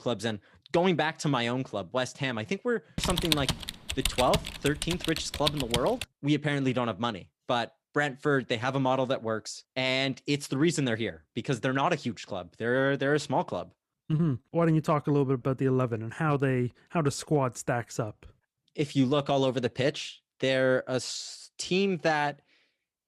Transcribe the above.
And going back to my own club, West Ham, I think we're something like the 12th, 13th richest club in the world. We apparently don't have money, but. Brentford they have a model that works and it's the reason they're here because they're not a huge club they're they're a small club mm-hmm. why don't you talk a little bit about the 11 and how they how the squad stacks up if you look all over the pitch they're a team that